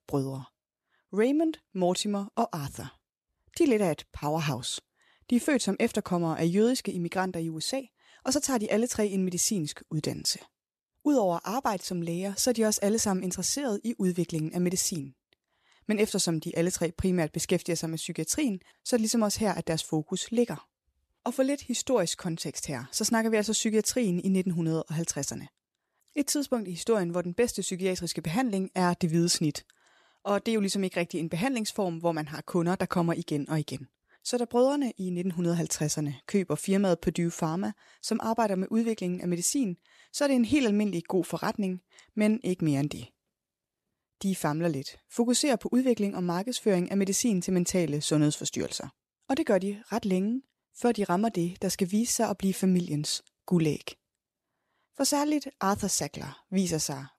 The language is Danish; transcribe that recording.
brødre. Raymond, Mortimer og Arthur. De er lidt af et powerhouse. De er født som efterkommere af jødiske immigranter i USA, og så tager de alle tre en medicinsk uddannelse. Udover at arbejde som læger, så er de også alle sammen interesseret i udviklingen af medicin. Men eftersom de alle tre primært beskæftiger sig med psykiatrien, så er det ligesom også her, at deres fokus ligger. Og for lidt historisk kontekst her, så snakker vi altså psykiatrien i 1950'erne. Et tidspunkt i historien, hvor den bedste psykiatriske behandling er det hvide snit. Og det er jo ligesom ikke rigtig en behandlingsform, hvor man har kunder, der kommer igen og igen. Så da brødrene i 1950'erne køber firmaet Dyve Pharma, som arbejder med udviklingen af medicin, så er det en helt almindelig god forretning, men ikke mere end det. De famler lidt, fokuserer på udvikling og markedsføring af medicin til mentale sundhedsforstyrrelser. Og det gør de ret længe, før de rammer det, der skal vise sig at blive familiens gulæg. For særligt Arthur Sackler viser sig,